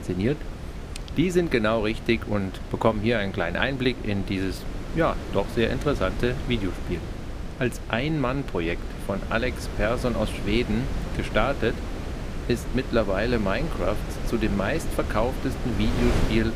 die sind genau richtig und bekommen hier einen kleinen Einblick in dieses, ja, doch sehr interessante Videospiel. Als Ein-Mann-Projekt von Alex Persson aus Schweden gestartet, ist mittlerweile Minecraft zu dem meistverkauftesten Videospiel